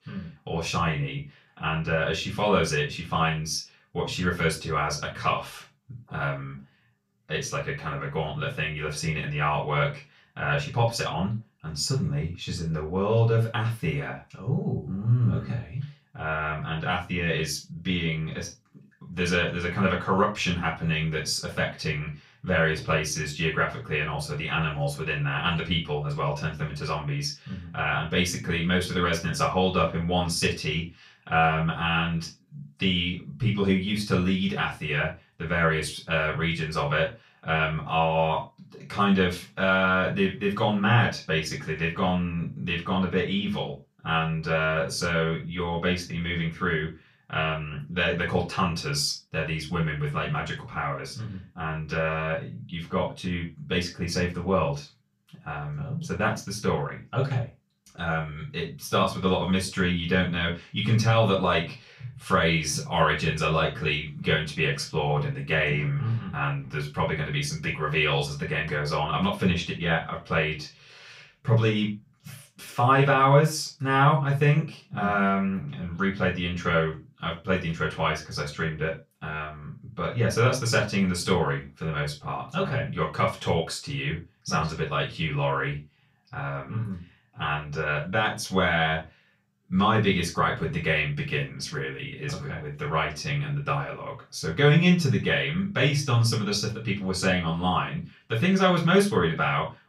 mm. or shiny. and uh, as she follows it, she finds what she refers to as a cuff. Um, it's like a kind of a gauntlet thing. you'll have seen it in the artwork. Uh, she pops it on. and suddenly she's in the world of athia. oh, mm. okay. Um, and athia is being a. There's a there's a kind of a corruption happening that's affecting various places geographically and also the animals within that and the people as well turns them into zombies mm-hmm. uh, and basically most of the residents are holed up in one city um, and the people who used to lead Athia the various uh, regions of it um, are kind of uh, they've they've gone mad basically they've gone they've gone a bit evil and uh, so you're basically moving through. Um, they're, they're called Tantas. They're these women with like magical powers. Mm-hmm. And uh, you've got to basically save the world. Um, oh. So that's the story. Okay. Um, it starts with a lot of mystery. You don't know. You can tell that like phrase origins are likely going to be explored in the game. Mm-hmm. And there's probably going to be some big reveals as the game goes on. I've not finished it yet. I've played probably f- five hours now, I think, mm-hmm. um, and replayed the intro. I've played the intro twice because I streamed it. Um, But yeah, so that's the setting and the story for the most part. Okay. Um, Your cuff talks to you, sounds a bit like Hugh Laurie. Um, Mm -hmm. And uh, that's where my biggest gripe with the game begins really is okay. with, with the writing and the dialogue so going into the game based on some of the stuff that people were saying online the things i was most worried about